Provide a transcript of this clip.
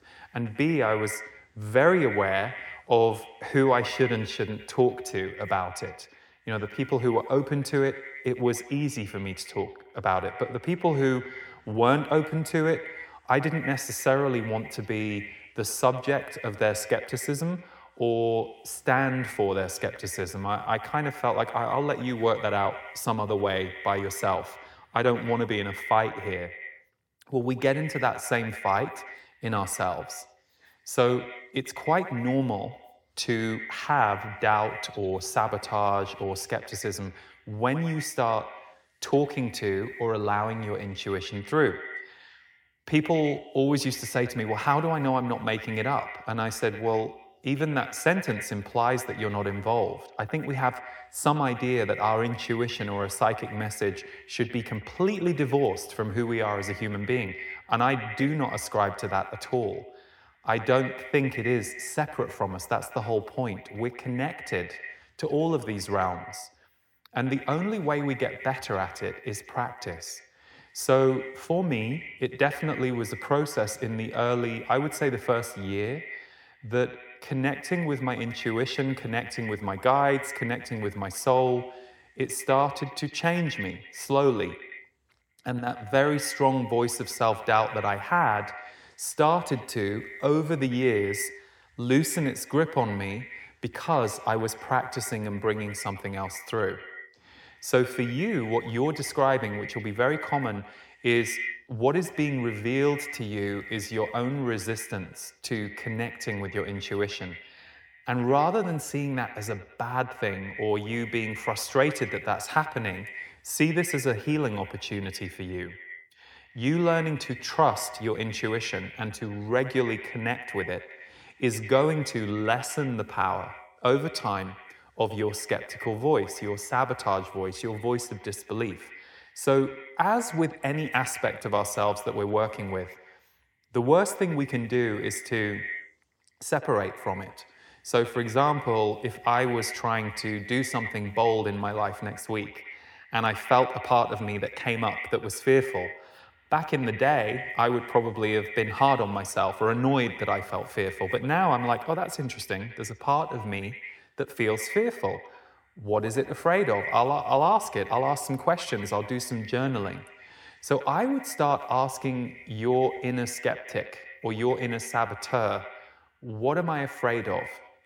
and B, I was very aware. Of who I should and shouldn't talk to about it. You know, the people who were open to it, it was easy for me to talk about it. But the people who weren't open to it, I didn't necessarily want to be the subject of their skepticism or stand for their skepticism. I I kind of felt like, I'll let you work that out some other way by yourself. I don't want to be in a fight here. Well, we get into that same fight in ourselves. So it's quite normal. To have doubt or sabotage or skepticism when you start talking to or allowing your intuition through. People always used to say to me, Well, how do I know I'm not making it up? And I said, Well, even that sentence implies that you're not involved. I think we have some idea that our intuition or a psychic message should be completely divorced from who we are as a human being. And I do not ascribe to that at all. I don't think it is separate from us. That's the whole point. We're connected to all of these realms. And the only way we get better at it is practice. So for me, it definitely was a process in the early, I would say the first year, that connecting with my intuition, connecting with my guides, connecting with my soul, it started to change me slowly. And that very strong voice of self doubt that I had. Started to, over the years, loosen its grip on me because I was practicing and bringing something else through. So, for you, what you're describing, which will be very common, is what is being revealed to you is your own resistance to connecting with your intuition. And rather than seeing that as a bad thing or you being frustrated that that's happening, see this as a healing opportunity for you. You learning to trust your intuition and to regularly connect with it is going to lessen the power over time of your skeptical voice, your sabotage voice, your voice of disbelief. So, as with any aspect of ourselves that we're working with, the worst thing we can do is to separate from it. So, for example, if I was trying to do something bold in my life next week and I felt a part of me that came up that was fearful. Back in the day, I would probably have been hard on myself or annoyed that I felt fearful. But now I'm like, oh, that's interesting. There's a part of me that feels fearful. What is it afraid of? I'll, I'll ask it. I'll ask some questions. I'll do some journaling. So I would start asking your inner skeptic or your inner saboteur, what am I afraid of?